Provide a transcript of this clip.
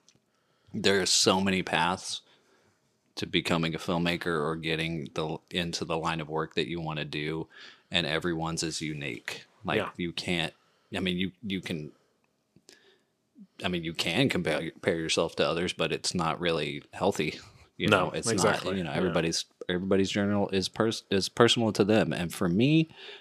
there are so many paths to becoming a filmmaker or getting the, into the line of work that you want to do. And everyone's is unique. Like yeah. you can't, I mean, you, you can, I mean you can compare, compare yourself to others but it's not really healthy you know no, it's exactly. not you know everybody's yeah. everybody's journal is pers- is personal to them and for me